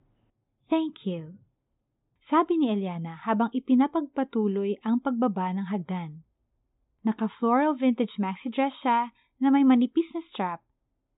Thank you. Sabi ni Eliana habang ipinapagpatuloy ang pagbaba ng hagdan. Naka-floral vintage maxi dress siya na may manipis na strap